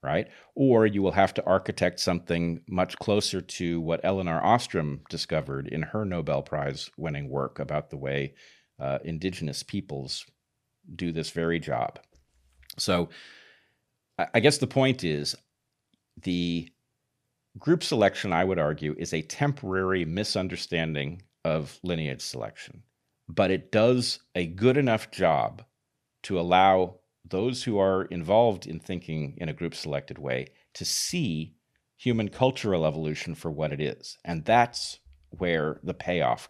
right? Or you will have to architect something much closer to what Eleanor Ostrom discovered in her Nobel Prize winning work about the way uh, indigenous peoples do this very job. So I guess the point is the group selection, I would argue, is a temporary misunderstanding of lineage selection, but it does a good enough job. To allow those who are involved in thinking in a group selected way to see human cultural evolution for what it is. And that's where the payoff